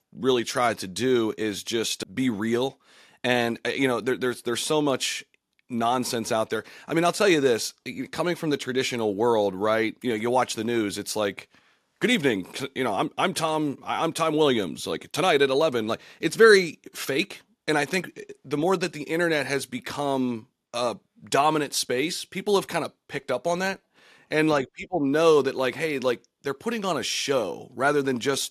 really tried to do is just be real. And you know, there, there's there's so much nonsense out there. I mean, I'll tell you this: coming from the traditional world, right? You know, you watch the news. It's like, good evening. You know, I'm I'm Tom I'm Tom Williams. Like tonight at eleven. Like it's very fake. And I think the more that the internet has become a dominant space, people have kind of picked up on that, and like people know that like hey like they're putting on a show rather than just